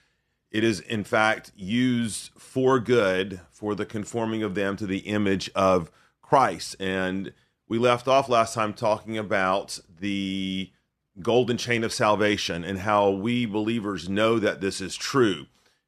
it is in fact used for good for the conforming of them to the image of Christ and we left off last time talking about the golden chain of salvation and how we believers know that this is true